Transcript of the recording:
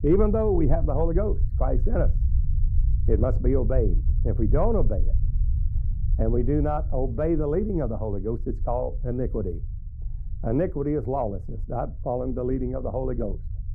even though we have the Holy Ghost, Christ in us. It must be obeyed. If we don't obey it and we do not obey the leading of the Holy Ghost, it's called iniquity. Iniquity is lawlessness, not following the leading of the Holy Ghost